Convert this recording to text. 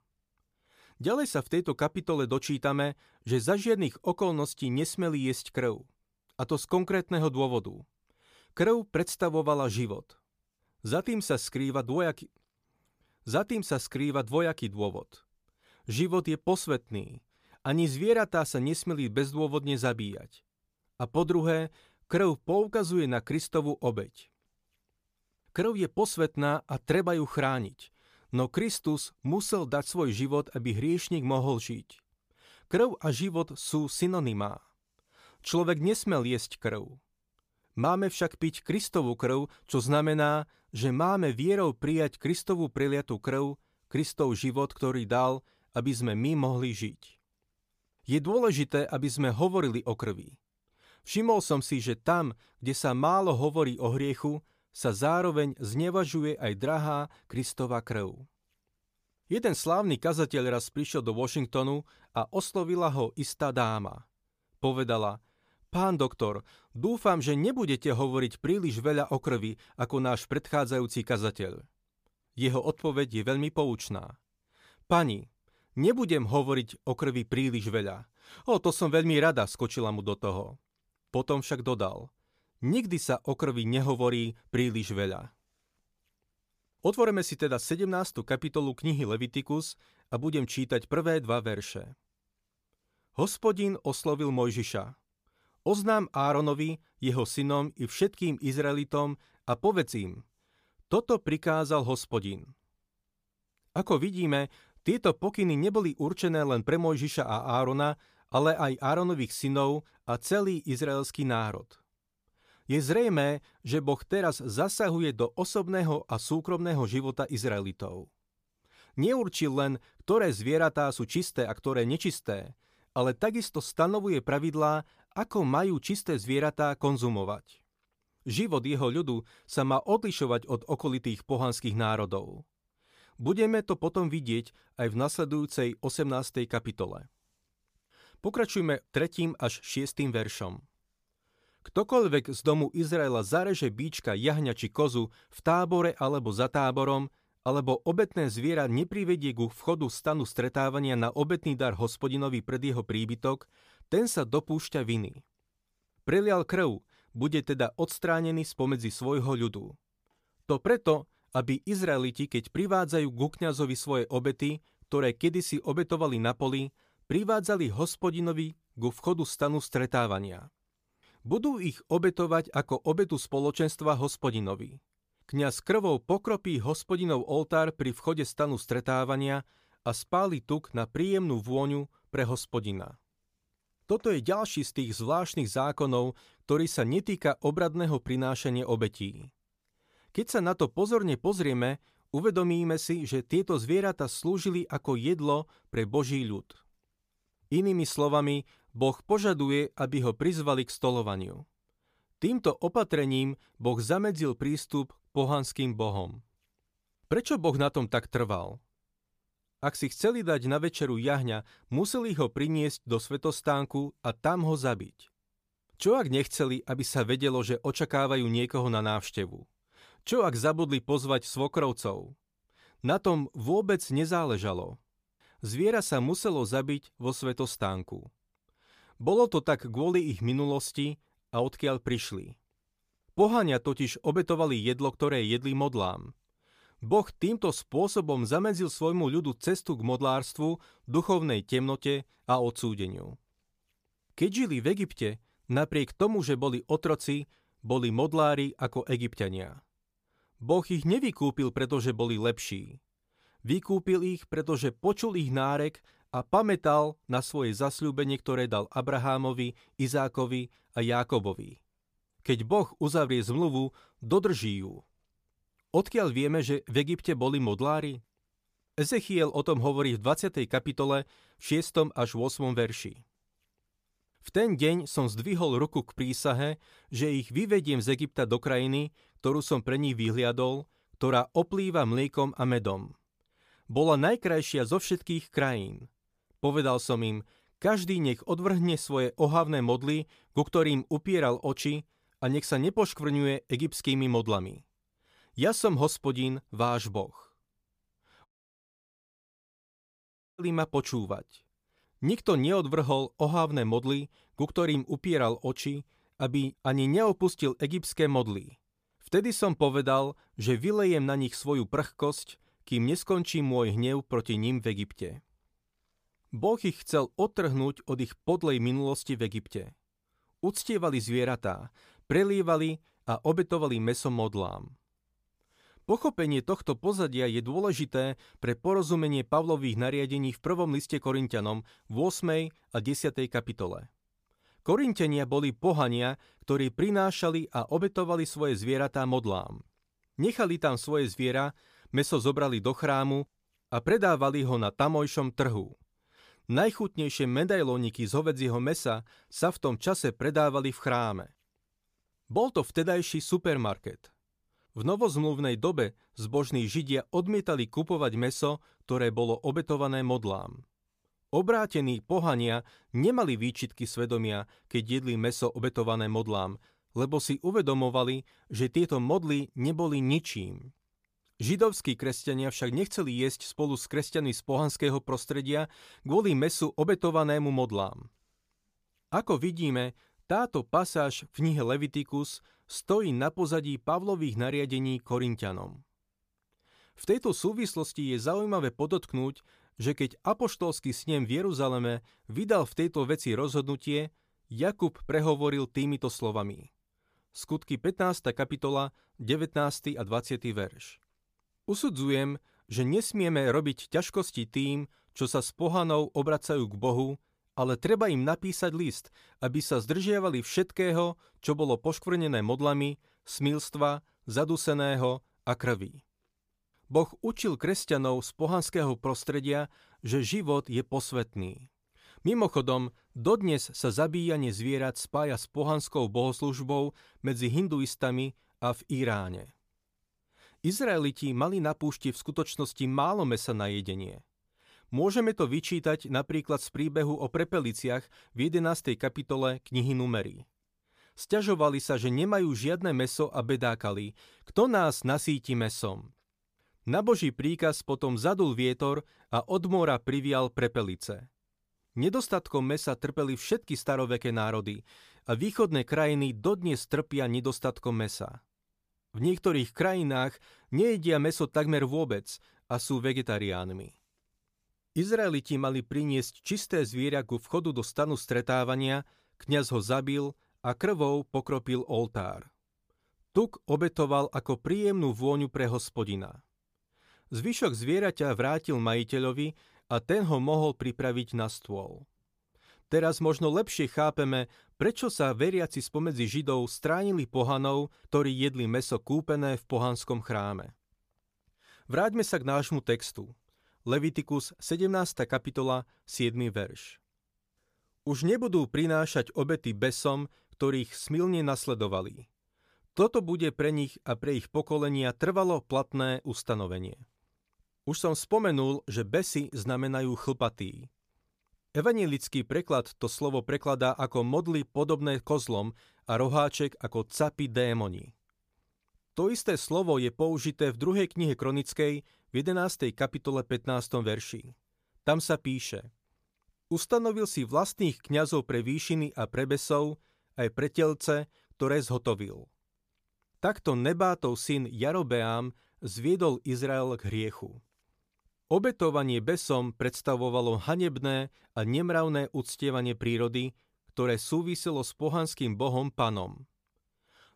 Ďalej sa v tejto kapitole dočítame, že za žiadnych okolností nesmeli jesť krv. A to z konkrétneho dôvodu. Krv predstavovala život. Za tým sa, dvojaký... sa skrýva dvojaký dôvod. Život je posvetný. Ani zvieratá sa nesmeli bezdôvodne zabíjať a po druhé, krv poukazuje na Kristovu obeď. Krv je posvetná a treba ju chrániť, no Kristus musel dať svoj život, aby hriešnik mohol žiť. Krv a život sú synonymá. Človek nesmel jesť krv. Máme však piť Kristovu krv, čo znamená, že máme vierou prijať Kristovu priliatú krv, Kristov život, ktorý dal, aby sme my mohli žiť. Je dôležité, aby sme hovorili o krvi. Všimol som si, že tam, kde sa málo hovorí o hriechu, sa zároveň znevažuje aj drahá Kristova krv. Jeden slávny kazateľ raz prišiel do Washingtonu a oslovila ho istá dáma. Povedala: Pán doktor, dúfam, že nebudete hovoriť príliš veľa o krvi ako náš predchádzajúci kazateľ. Jeho odpoveď je veľmi poučná. Pani, nebudem hovoriť o krvi príliš veľa. O, to som veľmi rada, skočila mu do toho. Potom však dodal, nikdy sa o krvi nehovorí príliš veľa. Otvoreme si teda 17. kapitolu knihy Leviticus a budem čítať prvé dva verše. Hospodin oslovil Mojžiša. Oznám Áronovi, jeho synom i všetkým Izraelitom a povedz im, toto prikázal hospodin. Ako vidíme, tieto pokyny neboli určené len pre Mojžiša a Árona, ale aj Áronových synov a celý izraelský národ. Je zrejmé, že Boh teraz zasahuje do osobného a súkromného života Izraelitov. Neurčil len, ktoré zvieratá sú čisté a ktoré nečisté, ale takisto stanovuje pravidlá, ako majú čisté zvieratá konzumovať. Život jeho ľudu sa má odlišovať od okolitých pohanských národov. Budeme to potom vidieť aj v nasledujúcej 18. kapitole. Pokračujme tretím až šiestým veršom. Ktokoľvek z domu Izraela zareže bíčka, jahňa či kozu v tábore alebo za táborom, alebo obetné zviera neprivedie ku vchodu stanu stretávania na obetný dar hospodinovi pred jeho príbytok, ten sa dopúšťa viny. Prelial krv, bude teda odstránený spomedzi svojho ľudu. To preto, aby Izraeliti, keď privádzajú ku svoje obety, ktoré kedysi obetovali na poli, privádzali hospodinovi ku vchodu stanu stretávania. Budú ich obetovať ako obetu spoločenstva hospodinovi. Kňaz krvou pokropí hospodinov oltár pri vchode stanu stretávania a spáli tuk na príjemnú vôňu pre hospodina. Toto je ďalší z tých zvláštnych zákonov, ktorý sa netýka obradného prinášania obetí. Keď sa na to pozorne pozrieme, uvedomíme si, že tieto zvieratá slúžili ako jedlo pre Boží ľud. Inými slovami, Boh požaduje, aby ho prizvali k stolovaniu. Týmto opatrením Boh zamedzil prístup pohanským Bohom. Prečo Boh na tom tak trval? Ak si chceli dať na večeru jahňa, museli ho priniesť do svetostánku a tam ho zabiť. Čo ak nechceli, aby sa vedelo, že očakávajú niekoho na návštevu? Čo ak zabudli pozvať svokrovcov? Na tom vôbec nezáležalo zviera sa muselo zabiť vo svetostánku. Bolo to tak kvôli ich minulosti a odkiaľ prišli. Pohania totiž obetovali jedlo, ktoré jedli modlám. Boh týmto spôsobom zamedzil svojmu ľudu cestu k modlárstvu, duchovnej temnote a odsúdeniu. Keď žili v Egypte, napriek tomu, že boli otroci, boli modlári ako egyptiania. Boh ich nevykúpil, pretože boli lepší, Vykúpil ich, pretože počul ich nárek a pametal na svoje zasľúbenie, ktoré dal Abrahámovi, Izákovi a Jákobovi. Keď Boh uzavrie zmluvu, dodrží ju. Odkiaľ vieme, že v Egypte boli modlári? Ezechiel o tom hovorí v 20. kapitole v 6. až 8. verši. V ten deň som zdvihol ruku k prísahe, že ich vyvediem z Egypta do krajiny, ktorú som pre nich vyhliadol, ktorá oplýva mliekom a medom. Bola najkrajšia zo všetkých krajín. Povedal som im: Každý nech odvrhne svoje ohavné modly, ku ktorým upieral oči, a nech sa nepoškvrňuje egyptskými modlami. Ja som hospodin, váš Boh. nechceli ma počúvať. Nikto neodvrhol ohavné modly, ku ktorým upieral oči, aby ani neopustil egyptské modly. Vtedy som povedal, že vylejem na nich svoju prchkosť kým neskončí môj hnev proti ním v Egypte. Boh ich chcel otrhnúť od ich podlej minulosti v Egypte. Uctievali zvieratá, prelievali a obetovali meso modlám. Pochopenie tohto pozadia je dôležité pre porozumenie Pavlových nariadení v prvom liste Korintianom v 8. a 10. kapitole. Korintiania boli pohania, ktorí prinášali a obetovali svoje zvieratá modlám. Nechali tam svoje zviera, meso zobrali do chrámu a predávali ho na tamojšom trhu. Najchutnejšie medailóniky z hovedzieho mesa sa v tom čase predávali v chráme. Bol to vtedajší supermarket. V novozmluvnej dobe zbožní židia odmietali kupovať meso, ktoré bolo obetované modlám. Obrátení pohania nemali výčitky svedomia, keď jedli meso obetované modlám, lebo si uvedomovali, že tieto modly neboli ničím. Židovskí kresťania však nechceli jesť spolu s kresťanmi z pohanského prostredia kvôli mesu obetovanému modlám. Ako vidíme, táto pasáž v knihe Leviticus stojí na pozadí Pavlových nariadení Korintianom. V tejto súvislosti je zaujímavé podotknúť, že keď apoštolský snem v Jeruzaleme vydal v tejto veci rozhodnutie, Jakub prehovoril týmito slovami. Skutky 15. kapitola, 19. a 20. verš. Usudzujem, že nesmieme robiť ťažkosti tým, čo sa s pohanou obracajú k Bohu, ale treba im napísať list, aby sa zdržiavali všetkého, čo bolo poškvrnené modlami, smilstva, zaduseného a krvi. Boh učil kresťanov z pohanského prostredia, že život je posvetný. Mimochodom, dodnes sa zabíjanie zvierat spája s pohanskou bohoslužbou medzi hinduistami a v Íráne. Izraeliti mali na púšti v skutočnosti málo mesa na jedenie. Môžeme to vyčítať napríklad z príbehu o prepeliciach v 11. kapitole knihy Numerí. Sťažovali sa, že nemajú žiadne meso a bedákali, kto nás nasíti mesom. Na Boží príkaz potom zadul vietor a od mora privial prepelice. Nedostatkom mesa trpeli všetky staroveké národy a východné krajiny dodnes trpia nedostatkom mesa. V niektorých krajinách nejedia meso takmer vôbec a sú vegetariánmi. Izraeliti mali priniesť čisté zviera ku vchodu do stanu stretávania, kniaz ho zabil a krvou pokropil oltár. Tuk obetoval ako príjemnú vôňu pre hospodina. Zvyšok zvieraťa vrátil majiteľovi a ten ho mohol pripraviť na stôl. Teraz možno lepšie chápeme, prečo sa veriaci spomedzi Židov stránili pohanov, ktorí jedli meso kúpené v pohanskom chráme. Vráťme sa k nášmu textu. Levitikus 17. kapitola 7. verš. Už nebudú prinášať obety besom, ktorých smilne nasledovali. Toto bude pre nich a pre ich pokolenia trvalo platné ustanovenie. Už som spomenul, že besy znamenajú chlpatí, Evangelický preklad to slovo prekladá ako modly podobné kozlom a roháček ako capy démoni. To isté slovo je použité v druhej knihe kronickej v 11. kapitole 15. verši. Tam sa píše Ustanovil si vlastných kniazov pre výšiny a prebesov aj pre telce, ktoré zhotovil. Takto nebátov syn Jarobeám zviedol Izrael k hriechu. Obetovanie besom predstavovalo hanebné a nemravné uctievanie prírody, ktoré súviselo s pohanským bohom panom.